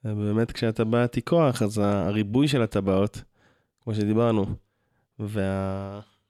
ובאמת כשהטבעת היא כוח, אז הריבוי של הטבעות, כמו שדיברנו,